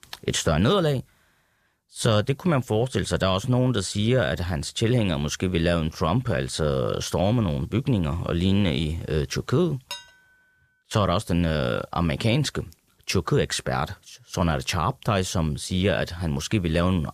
et større nederlag. Så det kunne man forestille sig, der er også nogen, der siger, at hans tilhængere måske vil lave en Trump, altså storme nogle bygninger og lignende i Tyrkiet. Øh, Så er der også den øh, amerikanske Tyrkiet-ekspert, Sonar Chabtai, som siger, at han måske vil lave en